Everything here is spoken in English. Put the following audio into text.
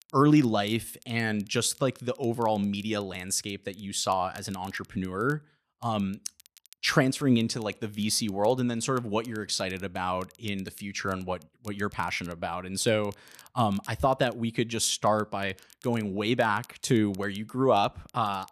Early life and just like the overall media landscape that you saw as an entrepreneur, um, transferring into like the VC world and then sort of what you're excited about in the future and what what you're passionate about. And so um, I thought that we could just start by going way back to where you grew up. Uh,